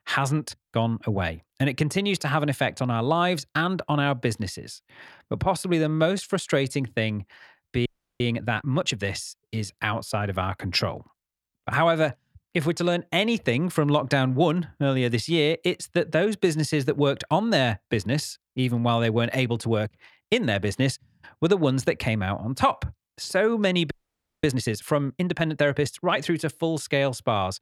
hasn't gone away and it continues to have an effect on our lives and on our businesses. But possibly the most frustrating thing being that much of this is outside of our control. But however, if we're to learn anything from Lockdown 1 earlier this year, it's that those businesses that worked on their business, even while they weren't able to work, in their business were the ones that came out on top. so many businesses, from independent therapists right through to full-scale spas,